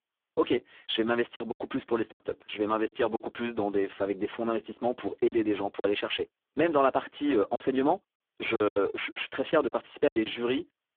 Ok, je vais m'investir beaucoup plus pour les startups, je vais m'investir beaucoup plus dans des, avec des fonds d'investissement pour aider des gens, pour aller chercher. Même dans la partie enseignement, je, je, je suis très fier de participer à des jurys